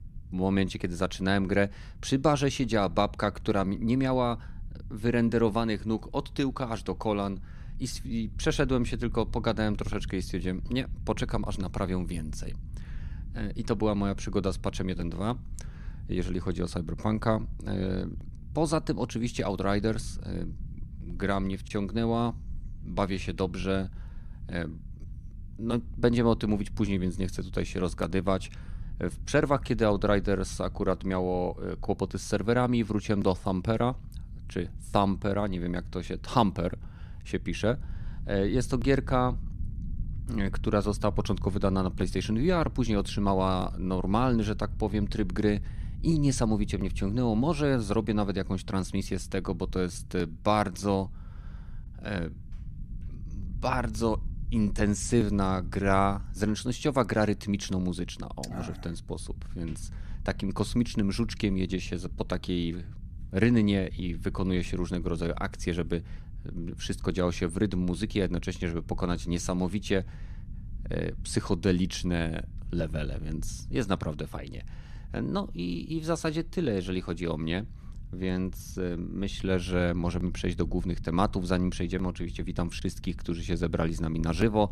momencie kiedy zaczynałem grę, przy barze siedziała babka, która nie miała wyrenderowanych nóg od tyłka aż do kolan. I, i przeszedłem się, tylko pogadałem troszeczkę i stwierdziłem, nie poczekam aż naprawią więcej. I to była moja przygoda z Paczem 1.2 jeżeli chodzi o Cyberpunka. Poza tym oczywiście Outriders. Gra mnie wciągnęła, bawię się dobrze. No, będziemy o tym mówić później, więc nie chcę tutaj się rozgadywać. W przerwach, kiedy Outriders akurat miało kłopoty z serwerami, wróciłem do Thumpera, czy Thumpera, nie wiem jak to się, Thumper się pisze. Jest to gierka, która została początkowo wydana na PlayStation VR, później otrzymała normalny, że tak powiem, tryb gry, i niesamowicie mnie wciągnęło, może zrobię nawet jakąś transmisję z tego, bo to jest bardzo bardzo intensywna gra, zręcznościowa gra rytmiczno-muzyczna, o może w ten sposób. Więc takim kosmicznym żuczkiem jedzie się po takiej rynnie i wykonuje się różnego rodzaju akcje, żeby wszystko działo się w rytm muzyki, a jednocześnie żeby pokonać niesamowicie psychodeliczne levele, więc jest naprawdę fajnie. No, i, i w zasadzie tyle, jeżeli chodzi o mnie, więc myślę, że możemy przejść do głównych tematów. Zanim przejdziemy, oczywiście, witam wszystkich, którzy się zebrali z nami na żywo.